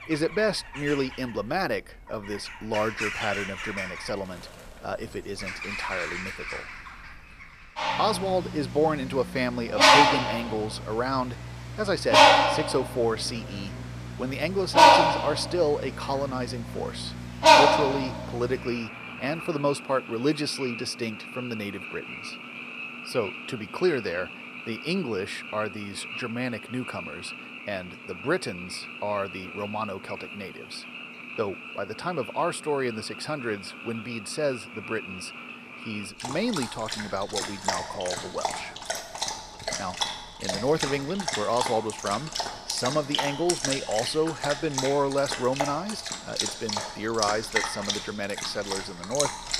Is at best merely emblematic of this larger pattern of Germanic settlement, uh, if it isn't entirely mythical. Oswald is born into a family of pagan Angles around, as I said, 604 CE, when the Anglo Saxons are still a colonizing force, culturally, politically, and for the most part religiously distinct from the native Britons. So, to be clear there, the English are these Germanic newcomers, and the Britons are the Romano Celtic natives. Though by the time of our story in the 600s, when Bede says the Britons, he's mainly talking about what we'd now call the Welsh. Now, in the north of England, where Oswald was from, some of the angles may also have been more or less romanized uh, it's been theorized that some of the germanic settlers in the north